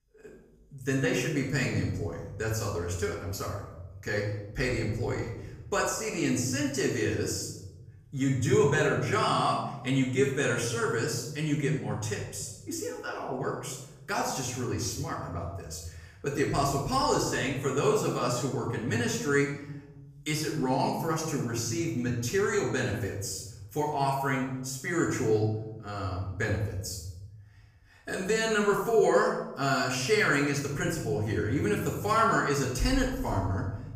Then they should be paying the employee. That's all there is to it. I'm sorry. Okay, pay the employee. But see, the incentive is you do a better job and you give better service and you get more tips. You see how that all works? God's just really smart about this. But the Apostle Paul is saying for those of us who work in ministry, is it wrong for us to receive material benefits for offering spiritual uh, benefits? And then, number four, uh, sharing is the principle here. Even if the farmer is a tenant farmer,